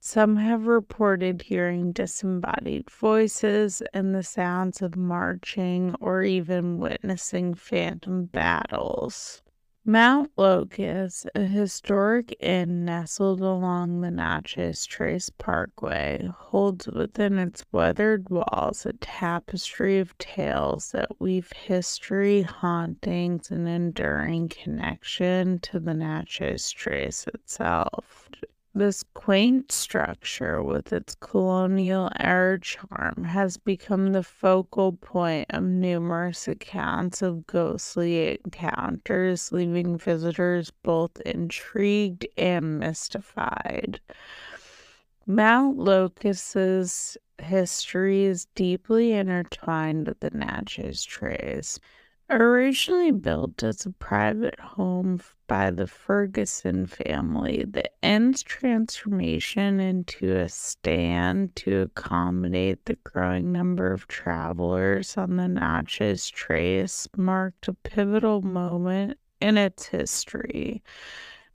Some have reported hearing disembodied voices and the sounds of marching or even witnessing phantom battles. Mount Locust, a historic inn nestled along the Natchez Trace Parkway, holds within its weathered walls a tapestry of tales that weave history, hauntings, and enduring connection to the Natchez Trace itself. This quaint structure, with its colonial era charm, has become the focal point of numerous accounts of ghostly encounters, leaving visitors both intrigued and mystified. Mount Locust's history is deeply intertwined with the Natchez Trace. Originally built as a private home by the Ferguson family, the inn's transformation into a stand to accommodate the growing number of travelers on the Natchez Trace marked a pivotal moment in its history.